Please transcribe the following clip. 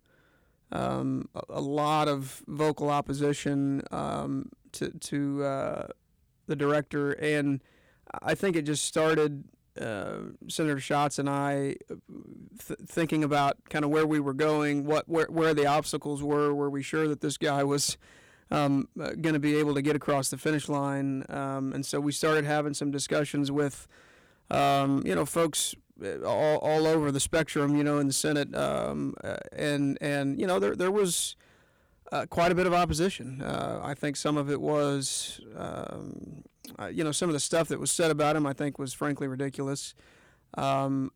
um, a, a lot of vocal opposition um, to to uh, the director, and I think it just started uh, Senator Schatz and I th- thinking about kind of where we were going, what where where the obstacles were. Were we sure that this guy was? Um, Going to be able to get across the finish line, um, and so we started having some discussions with, um, you know, folks all, all over the spectrum, you know, in the Senate, um, and and you know, there there was uh, quite a bit of opposition. Uh, I think some of it was, um, uh, you know, some of the stuff that was said about him, I think, was frankly ridiculous. Um,